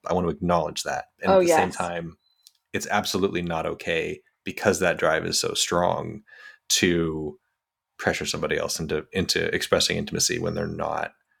to i want to acknowledge that and oh, at the yes. same time it's absolutely not okay because that drive is so strong to pressure somebody else into into expressing intimacy when they're not